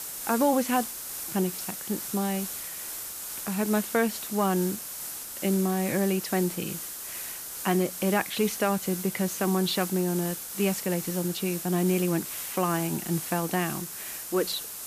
I've always had panic attack since my I had my first one in my early twenties and it, it actually started because someone shoved me on a the escalators on the tube and I nearly went flying and fell down, which